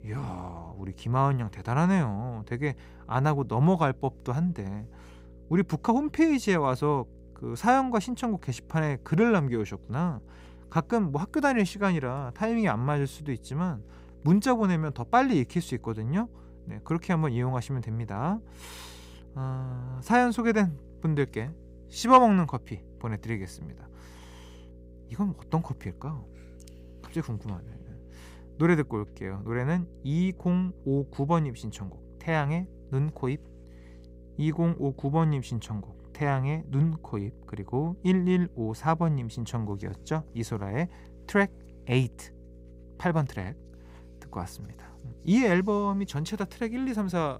이야 우리 김하은양 대단하네요. 되게 안 하고 넘어갈 법도 한데 우리 북한 홈페이지에 와서 그 사연과 신청곡 게시판에 글을 남겨 오셨구나. 가끔 뭐 학교 다닐 시간이라 타이밍이 안 맞을 수도 있지만 문자 보내면 더 빨리 익힐 수 있거든요. 네 그렇게 한번 이용하시면 됩니다. 어, 사연 소개된 분들께 씹어먹는 커피 보내드리겠습니다 이건 어떤 커피일까 갑자기 궁금하네 노래 듣고 올게요 노래는 2059번님 신청곡 태양의 눈코입 2059번님 신청곡 태양의 눈코입 그리고 1154번님 신청곡이었죠 이소라의 트랙 8 8번 트랙 듣고 왔습니다 이 앨범이 전체 다 트랙